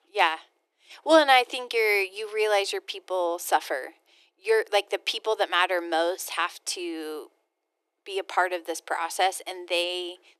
Yeah. Well, and I think you're you realize your people suffer. You're like the people that matter most have to be a part of this process and they